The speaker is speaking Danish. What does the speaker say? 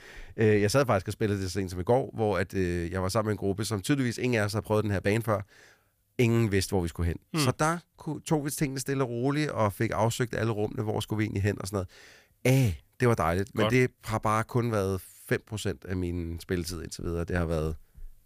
jeg sad faktisk og spillede det sådan som i går, hvor at, øh, jeg var sammen med en gruppe, som tydeligvis ingen af os havde prøvet den her bane før. Ingen vidste, hvor vi skulle hen. Hmm. Så der tog vi tingene stille og roligt og fik afsøgt alle rummene, hvor skulle vi egentlig hen og sådan noget. Æh, det var dejligt. Okay. Men det har bare kun været 5% af min spilletid indtil videre. Det har været